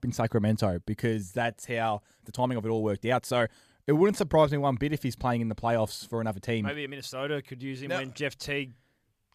in Sacramento because that's how the timing of it all worked out. So it wouldn't surprise me one bit if he's playing in the playoffs for another team. Maybe a Minnesota could use him now- when Jeff Teague